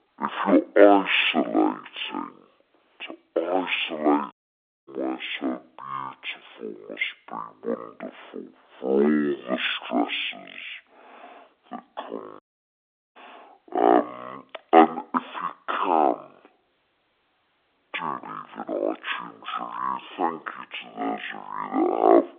if you're isolating, to isolate somewhere so beautiful must be wonderful for all the stresses that come Um, and if you can, do leave an itunes review. thank you to those of you that have.